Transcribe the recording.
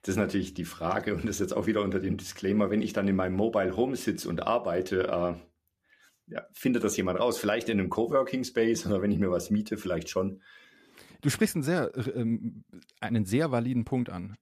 Das ist natürlich die Frage, und das ist jetzt auch wieder unter dem Disclaimer, wenn ich dann in meinem Mobile Home sitze und arbeite, äh ja, findet das jemand raus? Vielleicht in einem Coworking-Space oder wenn ich mir was miete, vielleicht schon? Du sprichst einen sehr, einen sehr validen Punkt an.